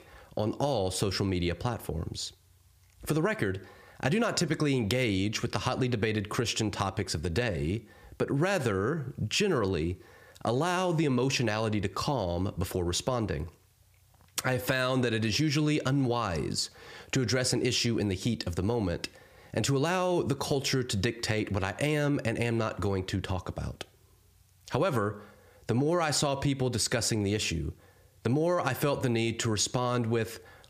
on all social media platforms for the record i do not typically engage with the hotly debated christian topics of the day but rather generally allow the emotionality to calm before responding i have found that it is usually unwise to address an issue in the heat of the moment and to allow the culture to dictate what i am and am not going to talk about however. The more I saw people discussing the issue, the more I felt the need to respond with,